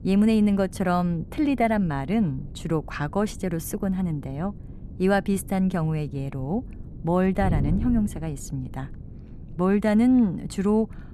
예문에 있는 것처럼 틀리다란 말은 주로 과거 시제로 쓰곤 하는데요. 이와 비슷한 경우의 예로 멀다라는 형용사가 있습니다. 멀다는 주로